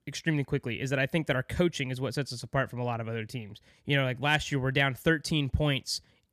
extremely quickly is that I think that our coaching is what sets us apart from a lot of other teams. You know, like last year we're down 13 points